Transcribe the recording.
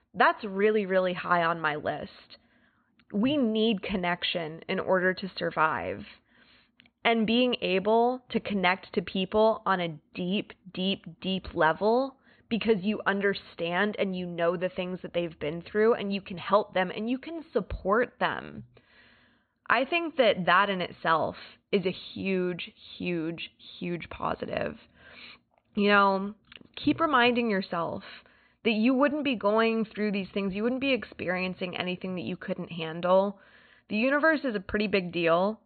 that's really, really high on my list. We need connection in order to survive. And being able to connect to people on a deep, deep, deep level because you understand and you know the things that they've been through and you can help them and you can support them. I think that that in itself is a huge, huge, huge positive. You know, keep reminding yourself that you wouldn't be going through these things. You wouldn't be experiencing anything that you couldn't handle. The universe is a pretty big deal.